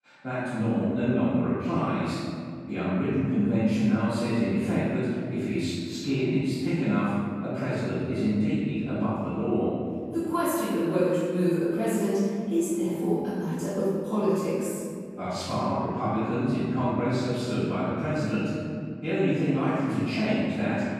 That norm no longer applies. The unwritten convention now says, in effect, that if his skin is thick enough, a president is indeed above the law. The question of whether to remove a president is therefore a matter of politics. Thus far, Republicans in Congress have stood by the president. The only thing likely to change that